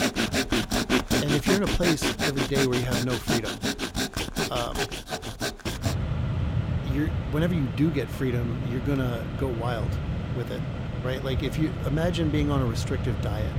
and if you're in a place every day where you have no freedom um, you're, whenever you do get freedom, you're gonna go wild with it, right? Like if you imagine being on a restrictive diet,